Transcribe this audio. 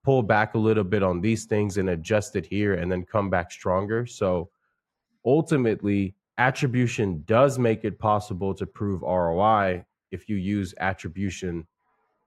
pull back a little bit on these things and adjust it here and then come back stronger. So, ultimately attribution does make it possible to prove roi if you use attribution